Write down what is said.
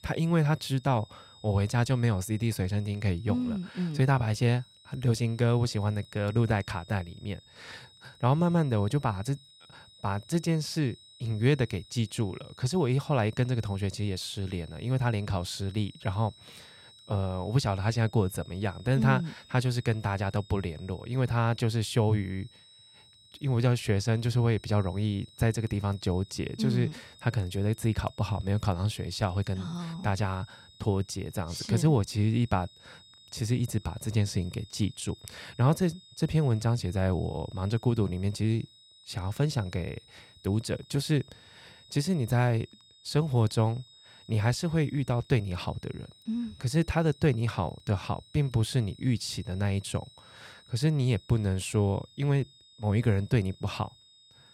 他因为他知道我回家就没有 CD 随身听可以用了、嗯嗯，所以他把一些流行歌、我喜欢的歌录在卡带里面。然后慢慢的，我就把这把这件事。隐约的给记住了，可是我一后来跟这个同学其实也失联了，因为他联考失利，然后，呃，我不晓得他现在过得怎么样，但是他、嗯、他就是跟大家都不联络，因为他就是羞于，嗯、因为我叫学生就是会比较容易在这个地方纠结，就是他可能觉得自己考不好，没有考上学校，会跟大家脱节这样子、嗯。可是我其实一把，其实一直把这件事情给记住，然后这、嗯、这篇文章写在我忙着孤独里面，其实。想要分享给读者，就是其实你在生活中，你还是会遇到对你好的人、嗯，可是他的对你好的好，并不是你预期的那一种，可是你也不能说，因为某一个人对你不好